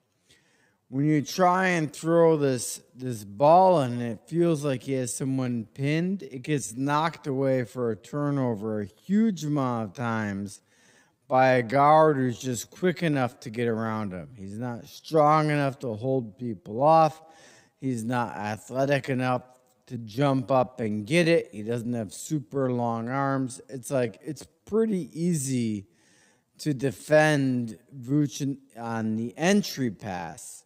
when you try and throw this, this ball in and it feels like he has someone pinned it gets knocked away for a turnover a huge amount of times by a guard who's just quick enough to get around him he's not strong enough to hold people off he's not athletic enough to jump up and get it he doesn't have super long arms it's like it's pretty easy to defend vuchin on the entry pass